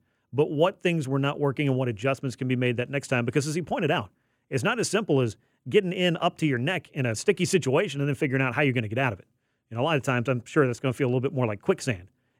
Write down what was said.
but what things were not working and what adjustments can be made that next time. Because as he pointed out, it's not as simple as getting in up to your neck in a sticky situation and then figuring out how you're going to get out of it. And a lot of times, I'm sure that's going to feel a little bit more like quicksand.